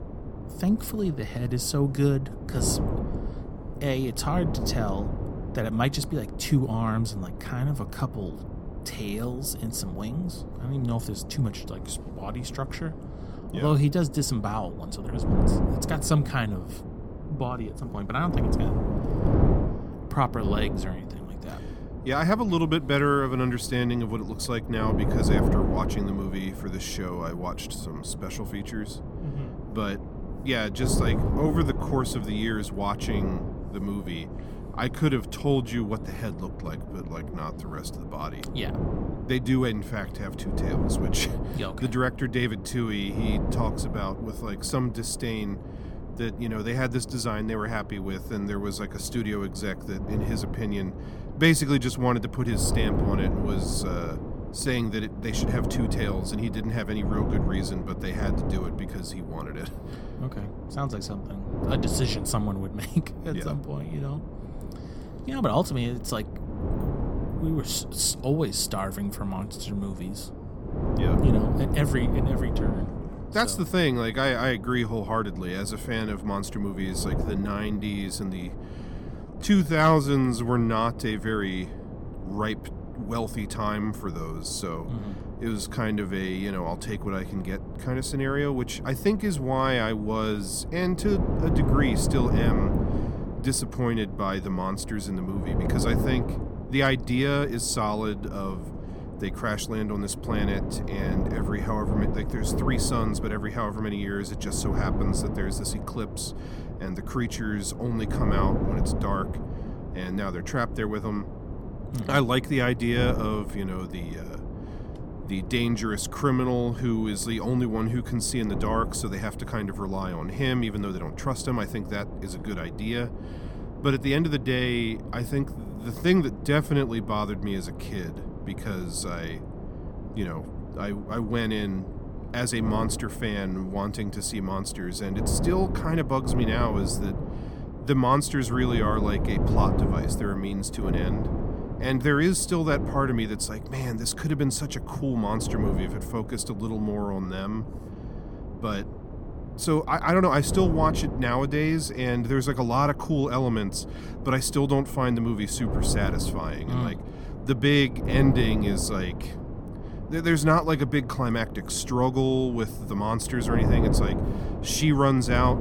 thankfully the head is so good because, A, it's hard to tell that it might just be like two arms and like kind of a couple tails and some wings. I don't even know if there's too much like body structure although yep. he does disembowel one so there is one it's it's got some kind of body at some point but i don't think it's got proper legs or anything like that yeah i have a little bit better of an understanding of what it looks like now because after watching the movie for this show i watched some special features mm-hmm. but yeah just like over the course of the years watching the movie i could have told you what the head looked like but like not the rest of the body yeah they do in fact have two tails which yeah, okay. the director david toohey he talks about with like some disdain that you know they had this design they were happy with and there was like a studio exec that in his opinion basically just wanted to put his stamp on it and was uh, saying that it, they should have two tails and he didn't have any real good reason but they had to do it because he wanted it okay sounds like something a decision someone would make at yeah. some point you know yeah but ultimately it's like we were always starving for monster movies. Yeah, you know, at every in every turn. That's so. the thing. Like I, I agree wholeheartedly as a fan of monster movies. Like the '90s and the 2000s were not a very ripe, wealthy time for those, so mm-hmm. it was kind of a you know I'll take what I can get kind of scenario. Which I think is why I was, and to a degree, still am disappointed by the monsters in the movie because I think the idea is solid of they crash land on this planet and every however many like there's three suns but every however many years it just so happens that there's this eclipse and the creatures only come out when it's dark and now they're trapped there with them mm-hmm. i like the idea of you know the uh the dangerous criminal who is the only one who can see in the dark so they have to kind of rely on him even though they don't trust him i think that is a good idea but at the end of the day, I think the thing that definitely bothered me as a kid, because I, you know, I, I went in as a monster fan wanting to see monsters, and it still kind of bugs me now, is that the monsters really are like a plot device. They're a means to an end. And there is still that part of me that's like, man, this could have been such a cool monster movie if it focused a little more on them. But so I, I don't know i still watch it nowadays and there's like a lot of cool elements but i still don't find the movie super satisfying mm. and like the big ending is like there, there's not like a big climactic struggle with the monsters or anything it's like she runs out